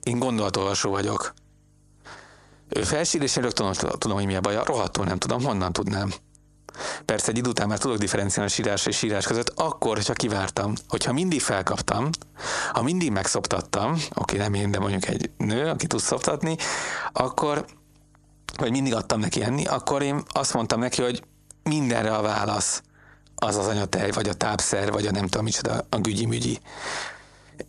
én gondolatolvasó vagyok. Ő felsír, és rögtön tudom, hogy mi a baja, rohadtul nem tudom, honnan tudnám. Persze egy idő után már tudok differenciálni a sírás és sírás között. Akkor, hogyha kivártam, hogyha mindig felkaptam, ha mindig megszoptattam, oké, nem én, de mondjuk egy nő, aki tud szoptatni, akkor, vagy mindig adtam neki enni, akkor én azt mondtam neki, hogy mindenre a válasz az az anyatej, vagy a tápszer, vagy a nem tudom micsoda, a gügyi-mügyi.